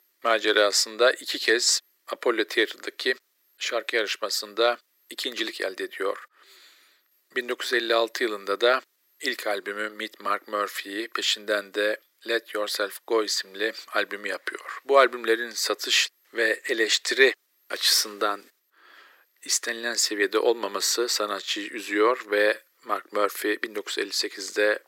macerasında iki kez Apollo Theater'daki şarkı yarışmasında ikincilik elde ediyor. 1956 yılında da ilk albümü Meet Mark Murphy'yi peşinden de Let Yourself Go isimli albümü yapıyor. Bu albümlerin satış ve eleştiri açısından istenilen seviyede olmaması sanatçıyı üzüyor ve Mark Murphy 1958'de